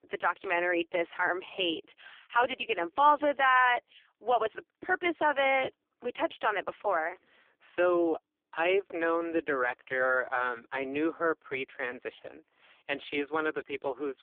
the documentary disarm hate how did you get involved with that what was the purpose of it we touched on it before so i've known the director um, i knew her pre-transition and she's one of the people who's